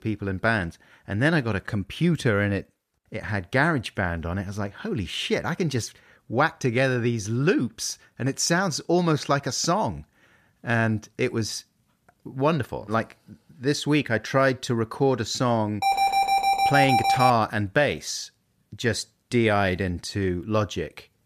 people in bands. And then I got a computer and it it had garage band on it. I was like, holy shit, I can just whack together these loops and it sounds almost like a song. And it was wonderful. Like this week I tried to record a song playing guitar and bass, just di into Logic.